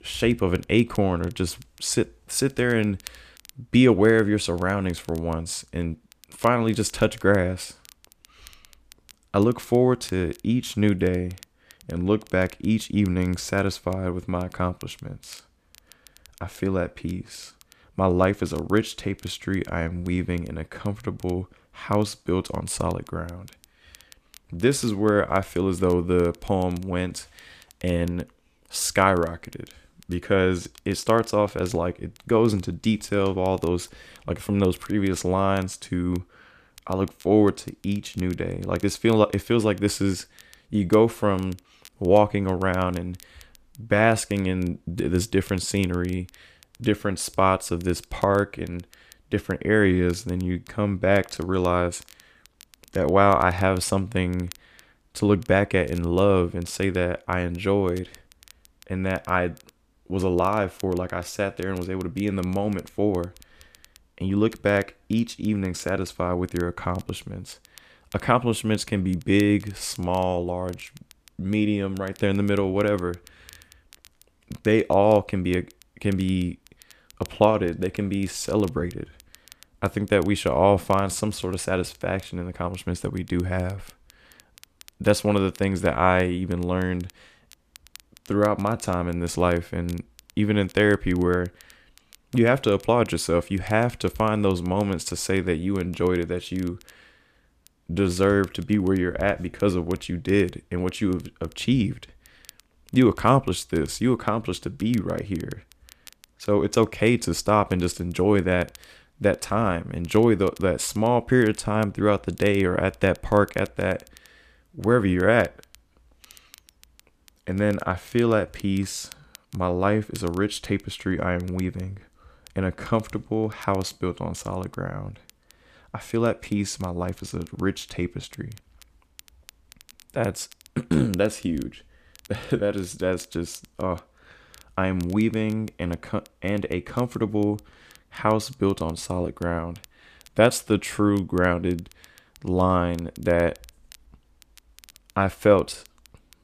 shape of an acorn or just sit sit there and be aware of your surroundings for once and finally just touch grass. i look forward to each new day and look back each evening satisfied with my accomplishments i feel at peace my life is a rich tapestry i am weaving in a comfortable house built on solid ground this is where i feel as though the poem went and skyrocketed because it starts off as like it goes into detail of all those like from those previous lines to i look forward to each new day like this feel like it feels like this is you go from walking around and basking in this different scenery different spots of this park and Different areas, then you come back to realize that while wow, I have something to look back at and love, and say that I enjoyed, and that I was alive for, like I sat there and was able to be in the moment for. And you look back each evening satisfied with your accomplishments. Accomplishments can be big, small, large, medium, right there in the middle, whatever. They all can be can be applauded. They can be celebrated. I think that we should all find some sort of satisfaction in the accomplishments that we do have. That's one of the things that I even learned throughout my time in this life, and even in therapy, where you have to applaud yourself. You have to find those moments to say that you enjoyed it, that you deserve to be where you're at because of what you did and what you have achieved. You accomplished this, you accomplished to be right here. So it's okay to stop and just enjoy that. That time, enjoy the, that small period of time throughout the day, or at that park, at that wherever you're at. And then I feel at peace. My life is a rich tapestry. I am weaving, in a comfortable house built on solid ground. I feel at peace. My life is a rich tapestry. That's that's huge. that is that's just. Uh, I am weaving in a co- and a comfortable. House built on solid ground. That's the true grounded line that I felt